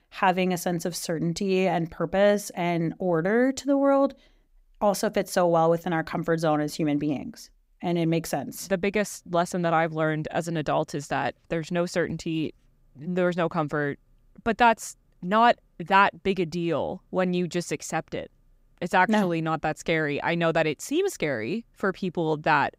having a sense of certainty and purpose and order to the world also fits so well within our comfort zone as human beings, and it makes sense. The biggest lesson that I've learned as an adult is that there's no certainty, there's no comfort, but that's not that big a deal when you just accept it. It's actually no. not that scary. I know that it seems scary for people that